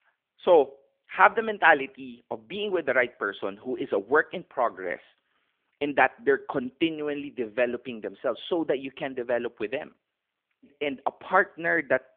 So have the mentality of being with the right person who is a work in progress, in that they are continually developing themselves so that you can develop with them. And a partner that